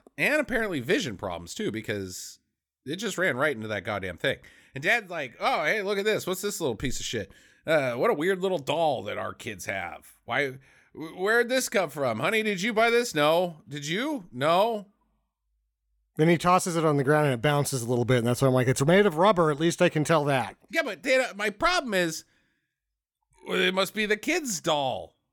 And apparently, vision problems too, because it just ran right into that goddamn thing. And Dad's like, "Oh, hey, look at this. What's this little piece of shit? Uh, what a weird little doll that our kids have. Why? Where'd this come from, honey? Did you buy this? No. Did you? No. Then he tosses it on the ground, and it bounces a little bit. And that's why I'm like, it's made of rubber. At least I can tell that. Yeah, but Dad, my problem is it must be the kids' doll.